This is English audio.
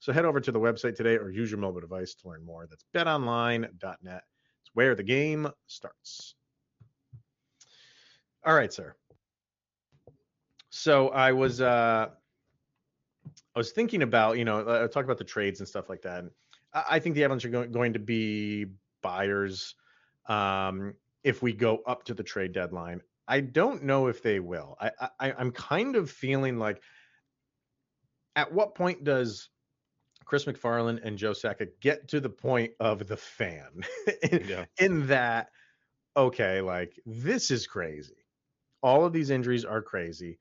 So head over to the website today, or use your mobile device to learn more. That's BetOnline.net. It's where the game starts. All right, sir. So I was uh, I was thinking about you know I talk about the trades and stuff like that. And I think the Avalanche are going to be buyers um, if we go up to the trade deadline. I don't know if they will. I am I, kind of feeling like at what point does Chris McFarland and Joe Saka get to the point of the fan in, yeah. in that? Okay, like this is crazy. All of these injuries are crazy.